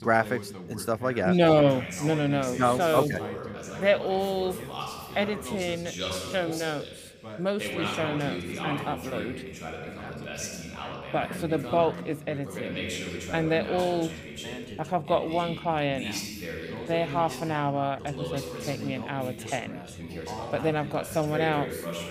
Graphics and stuff like that. No, no, no, no. no? So okay. they're all editing show notes, mostly show notes and upload. But so the bulk is editing. And they're all like I've got one client, their half an hour episode can take me an hour ten. But then I've got someone else